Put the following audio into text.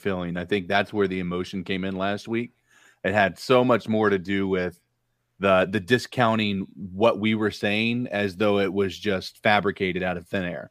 feeling. I think that's where the emotion came in last week. It had so much more to do with the the discounting what we were saying as though it was just fabricated out of thin air,